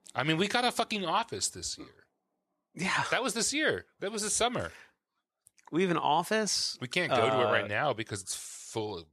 I mean we got a fucking office this year. Yeah. That was this year. That was the summer. We have an office? We can't go to it uh, right now because it's full of